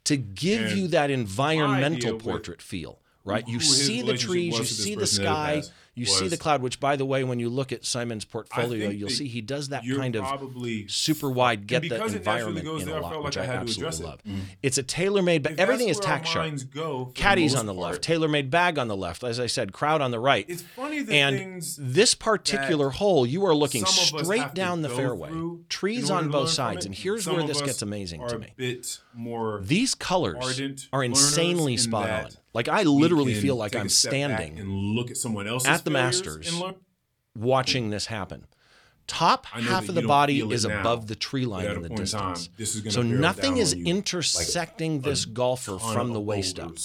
to give you that environmental portrait feel, right? You see the trees, you see the sky, you see the cloud, which, by the way, when you look at Simon's portfolio, you'll see he does that kind of. Super wide, get the environment in a lot, which I absolutely love. It's a tailor made, but everything is tack sharp. Caddies on the left, tailor made bag on the left, as I said, crowd on the right. And this particular hole, you are looking straight down the fairway, trees on both sides. And here's where this gets amazing to me these colors are insanely spot on. Like I literally feel like I'm standing at the Masters watching this happen. Top half of the body is above the tree line in the distance. So nothing is intersecting this golfer from the waist up.